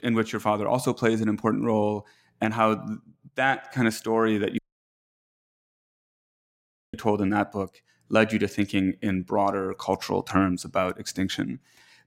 in which your father also plays an important role, and how that kind of story that you told in that book led you to thinking in broader cultural terms about extinction.